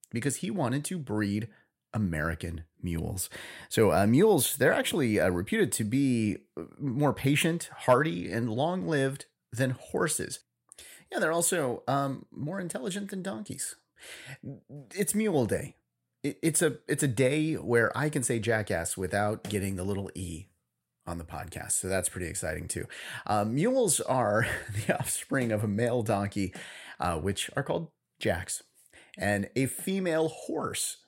because he wanted to breed American mules. So, uh, mules, they're actually uh, reputed to be more patient, hardy, and long lived than horses. Yeah, they're also um, more intelligent than donkeys. It's Mule Day. It, it's, a, it's a day where I can say jackass without getting the little E on the podcast. So that's pretty exciting, too. Uh, mules are the offspring of a male donkey, uh, which are called jacks, and a female horse.